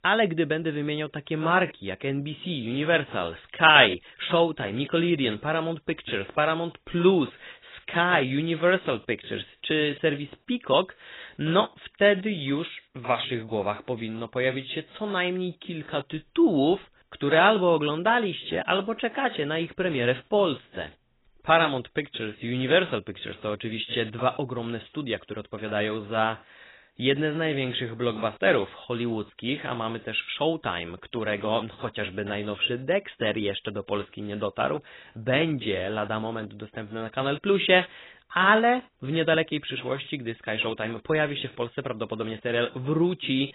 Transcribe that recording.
Ale gdy będę wymieniał takie marki jak NBC, Universal, Sky, Showtime, Nickelodeon, Paramount Pictures, Paramount Plus, Sky, Universal Pictures czy serwis Peacock, no wtedy już w Waszych głowach powinno pojawić się co najmniej kilka tytułów, które albo oglądaliście, albo czekacie na ich premierę w Polsce. Paramount Pictures i Universal Pictures to oczywiście dwa ogromne studia, które odpowiadają za. Jedne z największych blockbusterów hollywoodzkich, a mamy też Showtime, którego chociażby najnowszy Dexter jeszcze do Polski nie dotarł. Będzie lada moment dostępny na kanal. Plusie, ale w niedalekiej przyszłości, gdy Sky Showtime pojawi się w Polsce, prawdopodobnie serial wróci